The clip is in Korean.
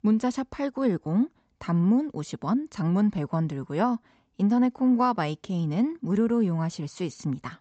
문자샵 8910, 단문 50원, 장문 100원 들고요. 인터넷콩과 마이케인은 무료로 이용하실 수 있습니다.